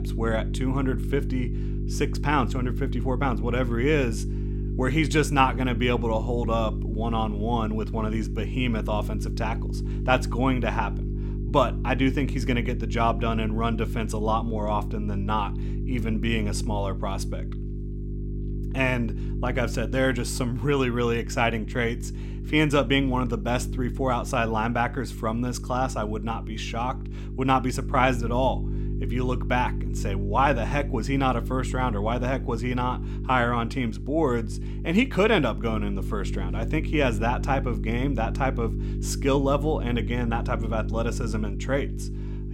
where at 256 pounds, 254 pounds, whatever he is, where he's just not gonna be able to hold up one on one with one of these behemoth offensive tackles. That's going to happen. But I do think he's gonna get the job done and run defense a lot more often than not, even being a smaller prospect. And like I've said, there are just some really, really exciting traits. If he ends up being one of the best three, four outside linebackers from this class, I would not be shocked, would not be surprised at all. If you look back and say, why the heck was he not a first rounder? Why the heck was he not higher on teams' boards? And he could end up going in the first round. I think he has that type of game, that type of skill level, and again, that type of athleticism and traits.